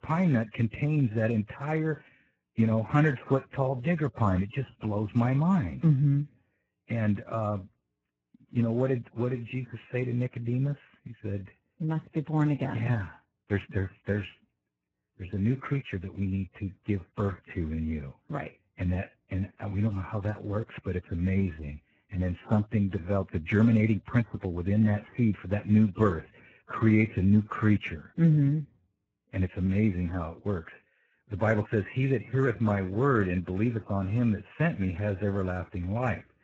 pine nut contains that entire... You know, hundred foot tall digger pine. It just blows my mind. Mm-hmm. And uh, you know, what did what did Jesus say to Nicodemus? He said, "You must be born again." Yeah. There's there's there's there's a new creature that we need to give birth to in you. Right. And that and we don't know how that works, but it's amazing. And then something developed, the germinating principle within that seed for that new birth, creates a new creature. Mm-hmm. And it's amazing how it works. The Bible says, "He that heareth my word and believeth on him that sent me has everlasting life."